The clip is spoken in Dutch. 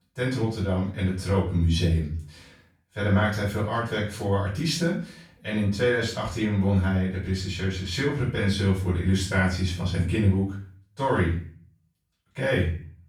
Tent Rotterdam en het Tropenmuseum. Verder maakt hij veel artwerk voor artiesten. En in 2018 won hij de prestigieuze zilveren pencil voor de illustraties van zijn kinderboek Tori. Oké. Okay.